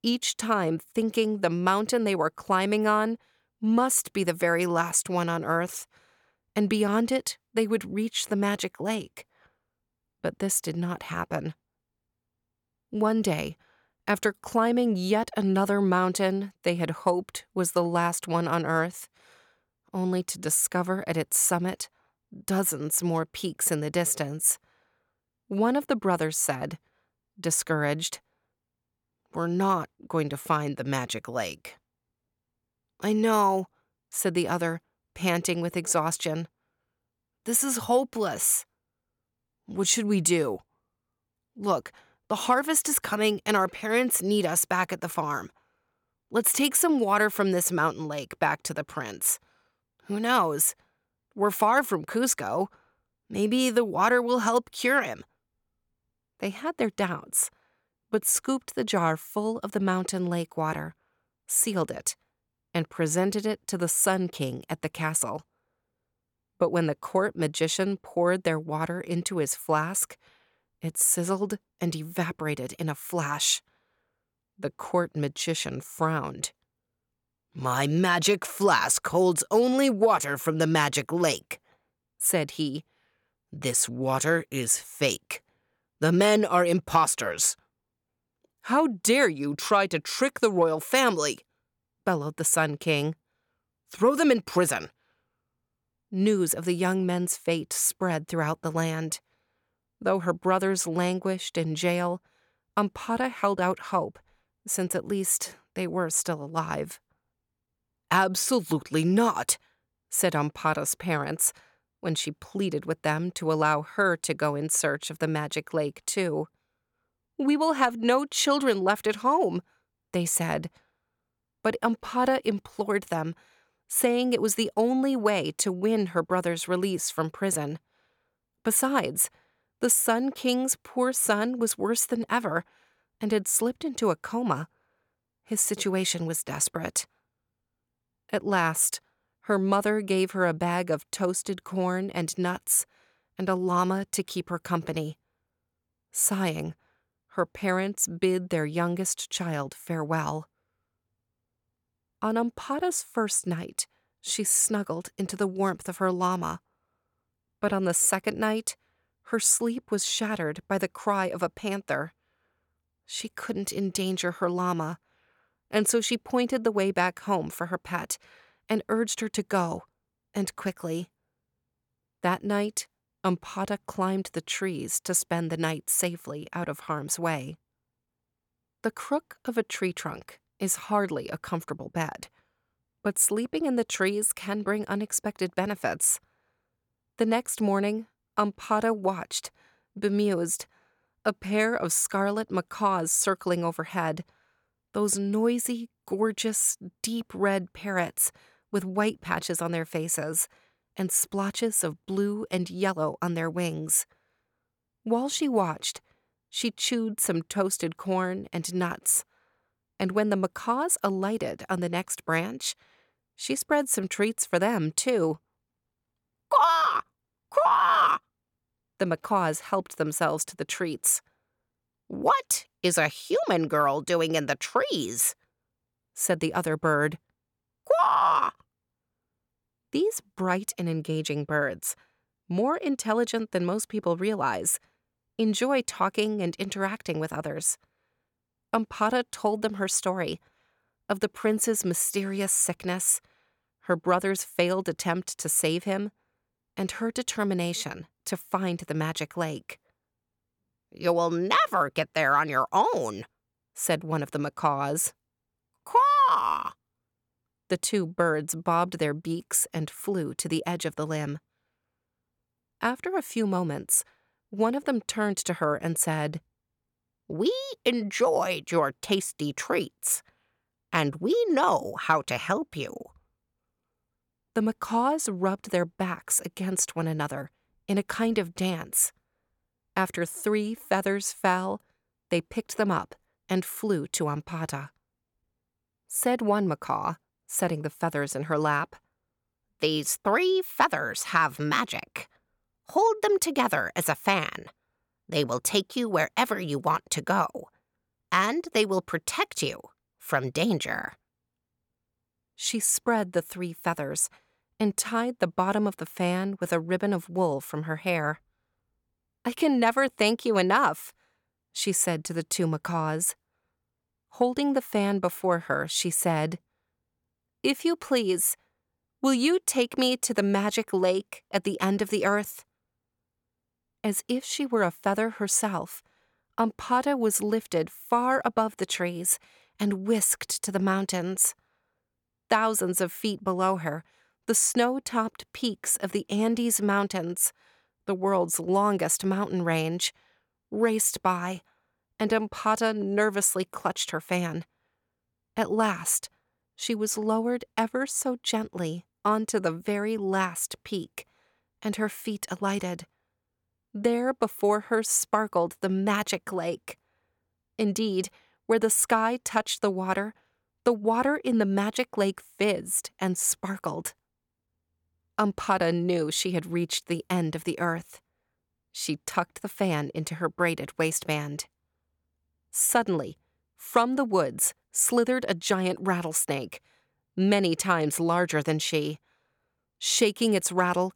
each time thinking the mountain they were climbing on. Must be the very last one on earth, and beyond it they would reach the Magic Lake. But this did not happen. One day, after climbing yet another mountain they had hoped was the last one on earth, only to discover at its summit dozens more peaks in the distance, one of the brothers said, discouraged, We're not going to find the Magic Lake. I know, said the other, panting with exhaustion. This is hopeless. What should we do? Look, the harvest is coming and our parents need us back at the farm. Let's take some water from this mountain lake back to the prince. Who knows? We're far from Cusco. Maybe the water will help cure him. They had their doubts, but scooped the jar full of the mountain lake water, sealed it, and presented it to the Sun King at the castle. But when the court magician poured their water into his flask, it sizzled and evaporated in a flash. The court magician frowned. My magic flask holds only water from the magic lake, said he. This water is fake. The men are impostors. How dare you try to trick the royal family! bellowed the sun king throw them in prison news of the young men's fate spread throughout the land though her brothers languished in jail umpata held out hope since at least they were still alive absolutely not said umpata's parents when she pleaded with them to allow her to go in search of the magic lake too we will have no children left at home they said but Ampata implored them, saying it was the only way to win her brother's release from prison. Besides, the Sun King's poor son was worse than ever and had slipped into a coma. His situation was desperate. At last, her mother gave her a bag of toasted corn and nuts and a llama to keep her company. Sighing, her parents bid their youngest child farewell on umpata's first night she snuggled into the warmth of her llama, but on the second night her sleep was shattered by the cry of a panther. she couldn't endanger her llama, and so she pointed the way back home for her pet and urged her to go, and quickly. that night umpata climbed the trees to spend the night safely out of harm's way. the crook of a tree trunk is hardly a comfortable bed but sleeping in the trees can bring unexpected benefits the next morning umpata watched bemused a pair of scarlet macaws circling overhead those noisy gorgeous deep red parrots with white patches on their faces and splotches of blue and yellow on their wings while she watched she chewed some toasted corn and nuts and when the macaws alighted on the next branch, she spread some treats for them too. Qua, qua! The macaws helped themselves to the treats. What is a human girl doing in the trees? said the other bird. Qua! These bright and engaging birds, more intelligent than most people realize, enjoy talking and interacting with others. Umpata told them her story of the prince's mysterious sickness, her brother's failed attempt to save him, and her determination to find the magic lake. You will never get there on your own, said one of the macaws. Caw! The two birds bobbed their beaks and flew to the edge of the limb. After a few moments, one of them turned to her and said, we enjoyed your tasty treats and we know how to help you. The macaws rubbed their backs against one another in a kind of dance. After three feathers fell, they picked them up and flew to Ampata. Said one macaw, setting the feathers in her lap, "These three feathers have magic. Hold them together as a fan." They will take you wherever you want to go, and they will protect you from danger. She spread the three feathers and tied the bottom of the fan with a ribbon of wool from her hair. I can never thank you enough, she said to the two macaws. Holding the fan before her, she said, If you please, will you take me to the magic lake at the end of the earth? As if she were a feather herself, Ampata was lifted far above the trees and whisked to the mountains. Thousands of feet below her, the snow topped peaks of the Andes Mountains, the world's longest mountain range, raced by, and Ampata nervously clutched her fan. At last, she was lowered ever so gently onto the very last peak, and her feet alighted. There before her sparkled the Magic Lake. Indeed, where the sky touched the water, the water in the Magic Lake fizzed and sparkled. Umpada knew she had reached the end of the earth. She tucked the fan into her braided waistband. Suddenly, from the woods slithered a giant rattlesnake, many times larger than she. Shaking its rattle